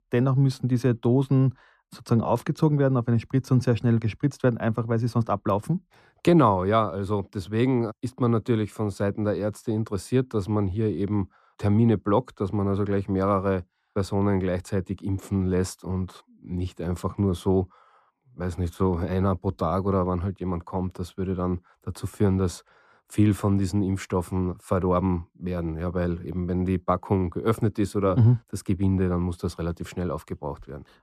dennoch müssen diese Dosen sozusagen aufgezogen werden auf eine Spritze und sehr schnell gespritzt werden, einfach weil sie sonst ablaufen. Genau, ja, also deswegen ist man natürlich von Seiten der Ärzte interessiert, dass man hier eben... Termine blockt, dass man also gleich mehrere Personen gleichzeitig impfen lässt und nicht einfach nur so, weiß nicht, so einer pro Tag oder wann halt jemand kommt, das würde dann dazu führen, dass viel von diesen Impfstoffen verdorben werden, ja, weil eben wenn die Packung geöffnet ist oder mhm. das Gewinde, dann muss das relativ schnell aufgebraucht werden.